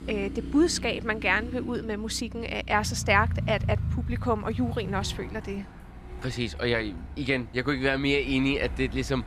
det budskab, man gerne vil ud med musikken, er så stærkt, at, at publikum og juryen også føler det. Præcis, og jeg, igen, jeg kunne ikke være mere enig i, at det er, ligesom,